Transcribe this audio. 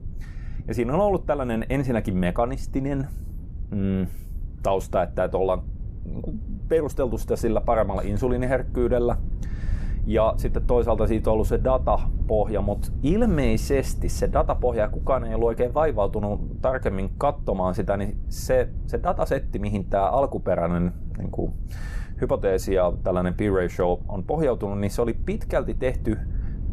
Ja siinä on ollut tällainen ensinnäkin mekanistinen mm, tausta, että et ollaan perusteltu sitä sillä paremmalla insuliiniherkkyydellä. Ja sitten toisaalta siitä on ollut se datapohja, mutta ilmeisesti se datapohja, ja kukaan ei ollut oikein vaivautunut tarkemmin katsomaan sitä, niin se, se datasetti, mihin tämä alkuperäinen niin hypoteesia, tällainen p ratio on pohjautunut, niin se oli pitkälti tehty